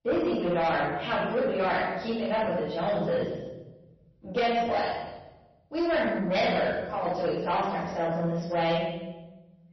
busy we are and how good we are at keeping up with the Joneses? Guess what? We were never called to exhaust ourselves in this way.